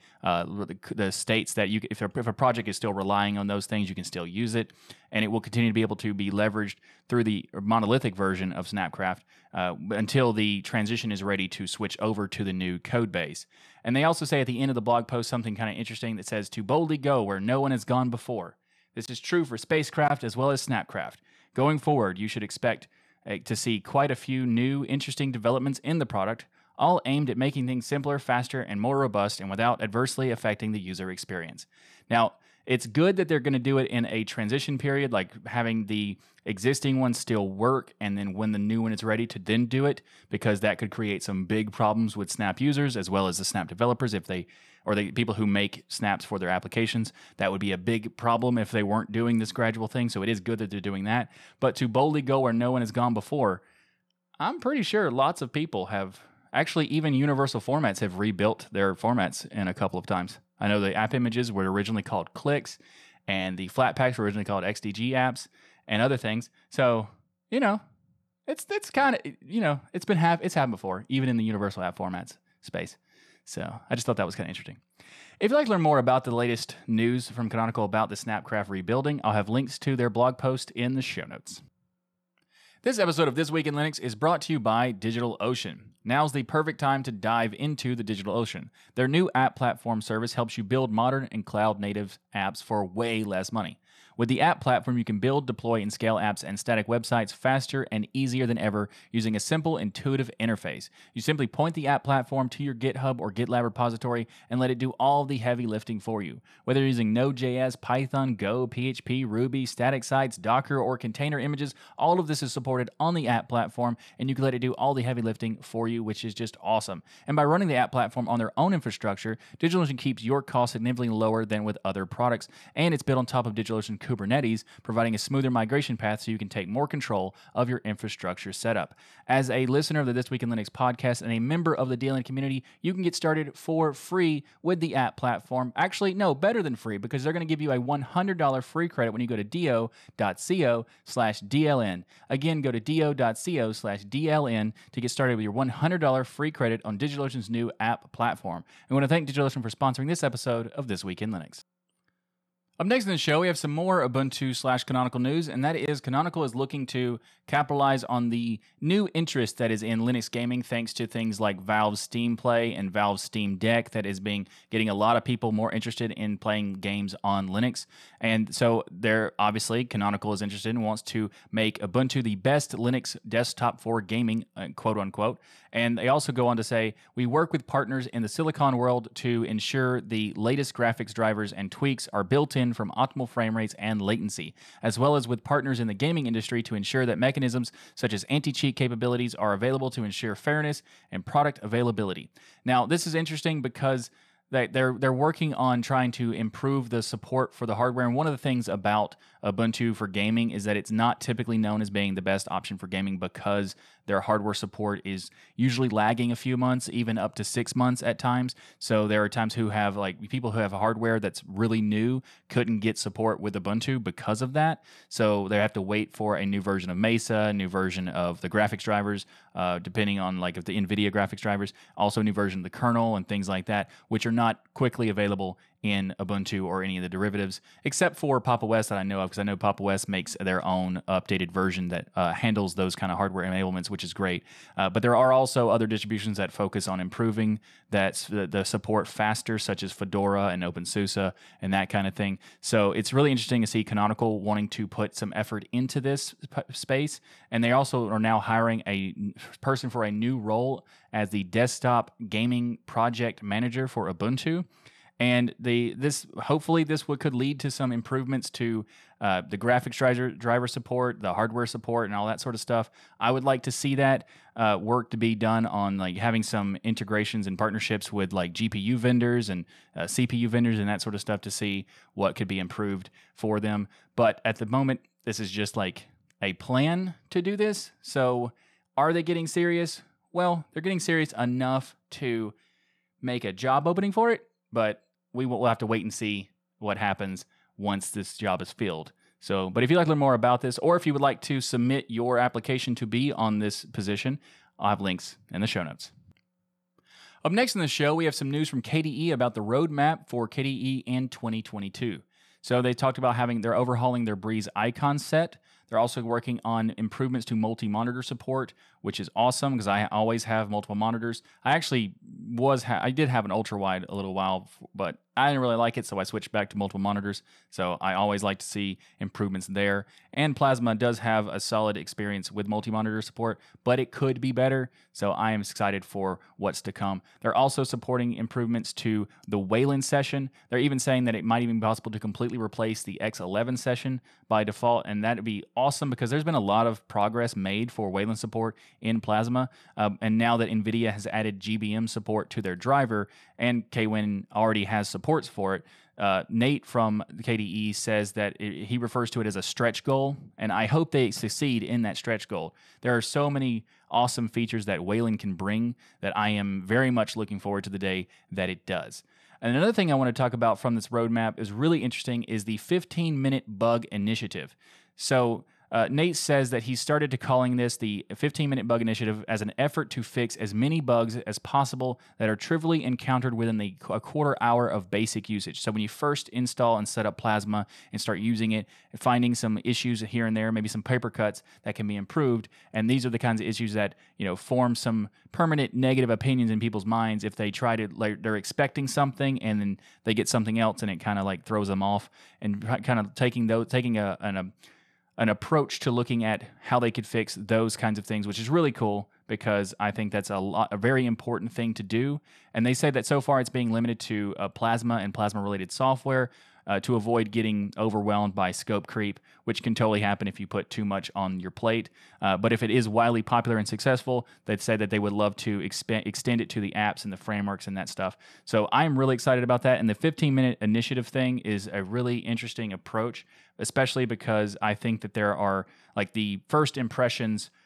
uh, the, the states that you if a, if a project is still relying on those things you can still use it and it will continue to be able to be leveraged through the monolithic version of snapcraft uh, until the transition is ready to switch over to the new code base and they also say at the end of the blog post something kind of interesting that says to boldly go where no one has gone before this is true for spacecraft as well as snapcraft going forward you should expect to see quite a few new interesting developments in the product, all aimed at making things simpler, faster, and more robust, and without adversely affecting the user experience. Now, it's good that they're going to do it in a transition period like having the existing ones still work and then when the new one is ready to then do it because that could create some big problems with snap users as well as the snap developers if they or the people who make snaps for their applications that would be a big problem if they weren't doing this gradual thing so it is good that they're doing that but to boldly go where no one has gone before I'm pretty sure lots of people have actually even universal formats have rebuilt their formats in a couple of times I know the app images were originally called clicks and the flat packs were originally called XDG apps and other things. So, you know, it's it's kinda you know, it's been half it's happened before, even in the universal app formats space. So I just thought that was kind of interesting. If you'd like to learn more about the latest news from Canonical about the Snapcraft rebuilding, I'll have links to their blog post in the show notes. This episode of This Week in Linux is brought to you by DigitalOcean. Now's the perfect time to dive into the DigitalOcean. Their new app platform service helps you build modern and cloud native apps for way less money. With the app platform, you can build, deploy, and scale apps and static websites faster and easier than ever using a simple, intuitive interface. You simply point the app platform to your GitHub or GitLab repository and let it do all the heavy lifting for you. Whether you're using Node.js, Python, Go, PHP, Ruby, static sites, Docker, or container images, all of this is supported. On the app platform, and you can let it do all the heavy lifting for you, which is just awesome. And by running the app platform on their own infrastructure, DigitalOcean keeps your costs significantly lower than with other products. And it's built on top of DigitalOcean Kubernetes, providing a smoother migration path so you can take more control of your infrastructure setup. As a listener of the This Week in Linux podcast and a member of the DLN community, you can get started for free with the app platform. Actually, no, better than free, because they're going to give you a $100 free credit when you go to do.co slash DLN. Again, Go to do.co slash dln to get started with your $100 free credit on DigitalOcean's new app platform. We want to thank DigitalOcean for sponsoring this episode of This Week in Linux. Up next in the show, we have some more Ubuntu slash Canonical news, and that is Canonical is looking to capitalize on the new interest that is in Linux gaming thanks to things like Valve Steam Play and Valve Steam Deck that is being getting a lot of people more interested in playing games on Linux. And so they're obviously Canonical is interested and wants to make Ubuntu the best Linux desktop for gaming, quote unquote. And they also go on to say we work with partners in the silicon world to ensure the latest graphics drivers and tweaks are built in. From optimal frame rates and latency, as well as with partners in the gaming industry to ensure that mechanisms such as anti cheat capabilities are available to ensure fairness and product availability. Now, this is interesting because. They're they're working on trying to improve the support for the hardware. And one of the things about Ubuntu for gaming is that it's not typically known as being the best option for gaming because their hardware support is usually lagging a few months, even up to six months at times. So there are times who have like people who have hardware that's really new couldn't get support with Ubuntu because of that. So they have to wait for a new version of Mesa, a new version of the graphics drivers, uh, depending on like if the NVIDIA graphics drivers, also a new version of the kernel and things like that, which are not not quickly available in ubuntu or any of the derivatives except for papa west that i know of because i know papa west makes their own updated version that uh, handles those kind of hardware enablements which is great uh, but there are also other distributions that focus on improving that's the support faster such as fedora and OpenSUSE and that kind of thing so it's really interesting to see canonical wanting to put some effort into this p- space and they also are now hiring a n- person for a new role as the desktop gaming project manager for ubuntu and the this hopefully this would could lead to some improvements to uh, the graphics driver driver support, the hardware support, and all that sort of stuff. I would like to see that uh, work to be done on like having some integrations and partnerships with like GPU vendors and uh, CPU vendors and that sort of stuff to see what could be improved for them. But at the moment, this is just like a plan to do this. So are they getting serious? Well, they're getting serious enough to make a job opening for it, but we will have to wait and see what happens once this job is filled. So, but if you'd like to learn more about this or if you would like to submit your application to be on this position, I've will links in the show notes. Up next in the show, we have some news from KDE about the roadmap for KDE in 2022. So, they talked about having they're overhauling their Breeze icon set. They're also working on improvements to multi-monitor support, which is awesome because I always have multiple monitors. I actually was, ha- I did have an ultra wide a little while, before, but I didn't really like it, so I switched back to multiple monitors. So I always like to see improvements there. And plasma does have a solid experience with multi-monitor support, but it could be better. So I am excited for what's to come. They're also supporting improvements to the Wayland session. They're even saying that it might even be possible to completely replace the X11 session by default, and that'd be. Awesome, because there's been a lot of progress made for wayland support in plasma uh, and now that nvidia has added gbm support to their driver and kwin already has supports for it uh, nate from kde says that it, he refers to it as a stretch goal and i hope they succeed in that stretch goal there are so many awesome features that wayland can bring that i am very much looking forward to the day that it does and another thing i want to talk about from this roadmap is really interesting is the 15 minute bug initiative so uh, Nate says that he started to calling this the 15-minute bug initiative as an effort to fix as many bugs as possible that are trivially encountered within the, a quarter hour of basic usage. So when you first install and set up Plasma and start using it, finding some issues here and there, maybe some paper cuts that can be improved. And these are the kinds of issues that you know form some permanent negative opinions in people's minds if they try to like they're expecting something and then they get something else and it kind of like throws them off and kind of taking those taking a, an, a an approach to looking at how they could fix those kinds of things, which is really cool because I think that's a lot a very important thing to do. And they say that so far it's being limited to uh, plasma and plasma related software. Uh, to avoid getting overwhelmed by scope creep which can totally happen if you put too much on your plate uh, but if it is wildly popular and successful they'd say that they would love to expand extend it to the apps and the frameworks and that stuff so i'm really excited about that and the 15 minute initiative thing is a really interesting approach especially because i think that there are like the first impressions